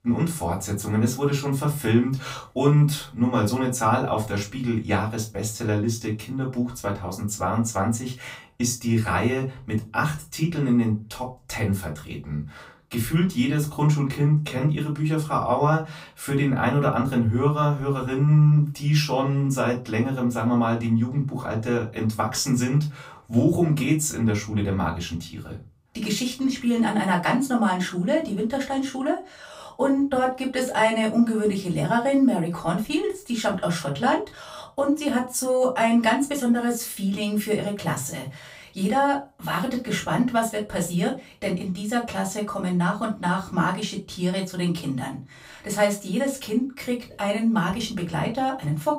und Fortsetzungen. Es wurde schon verfilmt und nur mal so eine Zahl auf der Spiegel-Jahresbestsellerliste Kinderbuch 2022 ist die Reihe mit acht Titeln in den Top Ten vertreten. Gefühlt jedes Grundschulkind kennt ihre Bücher, Frau Auer. Für den ein oder anderen Hörer, Hörerinnen, die schon seit längerem, sagen wir mal, dem Jugendbuchalter entwachsen sind, worum geht's in der Schule der magischen Tiere? Die Geschichten spielen an einer ganz normalen Schule, die Winterstein-Schule. Und dort gibt es eine ungewöhnliche Lehrerin, Mary Cornfields. Die stammt aus Schottland und sie hat so ein ganz besonderes Feeling für ihre Klasse. Jeder. Wartet gespannt, was wird passieren, denn in dieser Klasse kommen nach und nach magische Tiere zu den Kindern. Das heißt, jedes Kind kriegt einen magischen Begleiter, einen